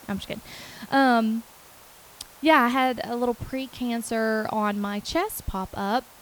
I'm just kidding. Um, yeah, I had a little precancer on my chest pop up,